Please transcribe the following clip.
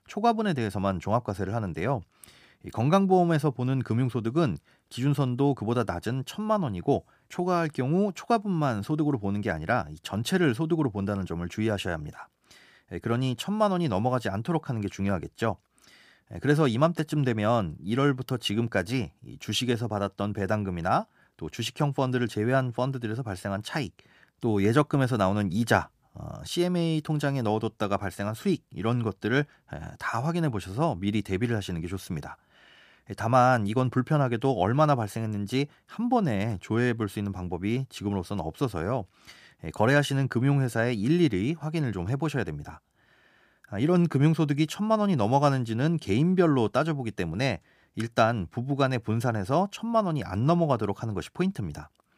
초과분에 대해서만 종합과세를 하는데요. 이 건강보험에서 보는 금융소득은 기준선도 그보다 낮은 천만 원이고 초과할 경우 초과분만 소득으로 보는 게 아니라 이 전체를 소득으로 본다는 점을 주의하셔야 합니다. 예, 그러니 천만 원이 넘어가지 않도록 하는 게 중요하겠죠. 그래서 이맘때쯤 되면 1월부터 지금까지 주식에서 받았던 배당금이나 또 주식형 펀드를 제외한 펀드들에서 발생한 차익, 또 예적금에서 나오는 이자, CMA 통장에 넣어뒀다가 발생한 수익, 이런 것들을 다 확인해 보셔서 미리 대비를 하시는 게 좋습니다. 다만 이건 불편하게도 얼마나 발생했는지 한 번에 조회해 볼수 있는 방법이 지금으로선 없어서요. 거래하시는 금융회사에 일일이 확인을 좀해 보셔야 됩니다. 이런 금융소득이 천만 원이 넘어가는지는 개인별로 따져보기 때문에 일단 부부간의 분산해서 천만 원이 안 넘어가도록 하는 것이 포인트입니다.